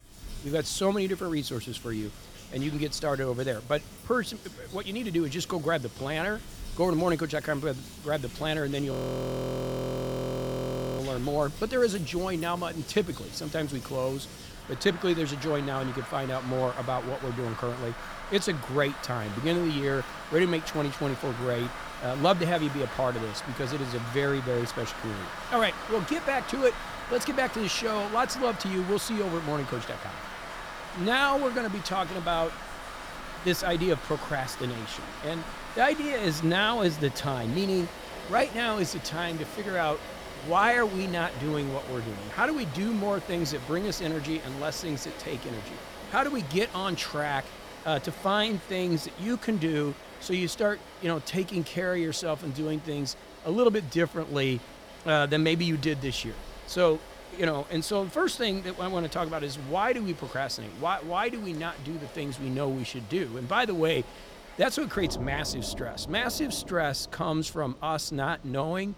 we've got so many different resources for you and you can get started over there but pers- what you need to do is just go grab the planner go over to morningcoach.com grab the, grab the planner and then you'll learn more but there is a join now button typically sometimes we close but typically there's a join now and you can find out more about what we're doing currently it's a great time beginning of the year ready to make 2024 great uh, love to have you be a part of this because it is a very very special community all right well get back to it let's get back to the show lots of love to you we'll see you over at morningcoach.com now we're going to be talking about this idea of procrastination and the idea is now is the time meaning right now is the time to figure out why are we not doing what we're doing how do we do more things that bring us energy and less things that take energy how do we get on track uh, to find things that you can do so you start you know taking care of yourself and doing things a little bit differently uh, than maybe you did this year so you know, and so the first thing that I want to talk about is why do we procrastinate? Why why do we not do the things we know we should do? And by the way, that's what creates massive stress. Massive stress comes from us not knowing